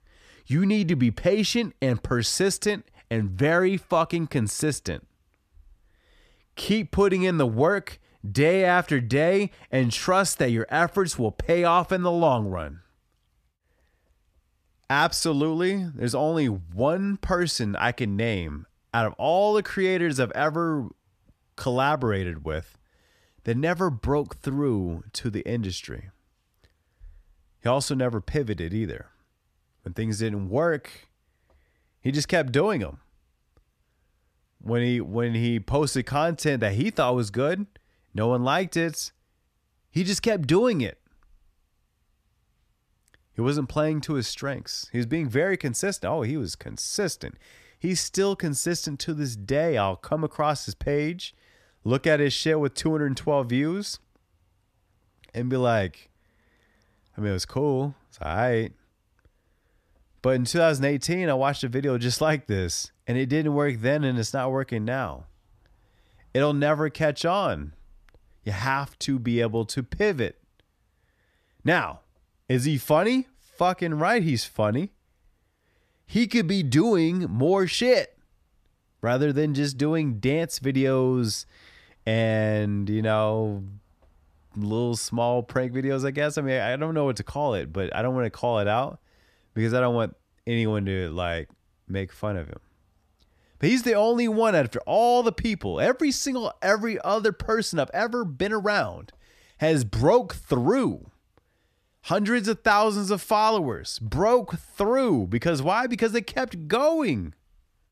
You need to be patient and persistent and very fucking consistent. Keep putting in the work day after day and trust that your efforts will pay off in the long run. Absolutely, there's only one person I can name out of all the creators I've ever collaborated with that never broke through to the industry. He also never pivoted either. When things didn't work, he just kept doing them. When he when he posted content that he thought was good, no one liked it. He just kept doing it. He wasn't playing to his strengths. He was being very consistent. Oh, he was consistent. He's still consistent to this day. I'll come across his page, look at his shit with 212 views, and be like, I mean, it was cool. It's all right. But in 2018, I watched a video just like this, and it didn't work then, and it's not working now. It'll never catch on. Have to be able to pivot now. Is he funny? Fucking right, he's funny. He could be doing more shit rather than just doing dance videos and you know, little small prank videos. I guess I mean, I don't know what to call it, but I don't want to call it out because I don't want anyone to like make fun of him. He's the only one after all the people, every single, every other person I've ever been around has broke through. Hundreds of thousands of followers broke through. Because why? Because they kept going.